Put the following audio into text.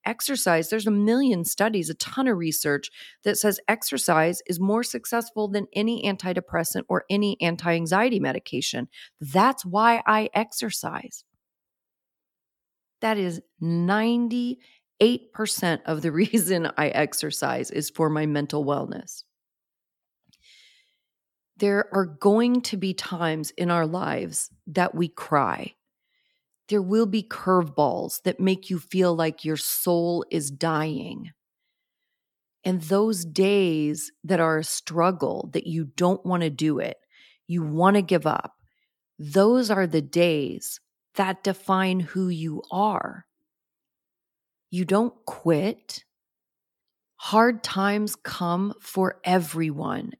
Exercise, there's a million studies, a ton of research that says exercise is more successful than any antidepressant or any anti anxiety medication. That's why I exercise. That is 98% of the reason I exercise is for my mental wellness. There are going to be times in our lives that we cry. There will be curveballs that make you feel like your soul is dying. And those days that are a struggle, that you don't want to do it, you want to give up, those are the days that define who you are. You don't quit. Hard times come for everyone,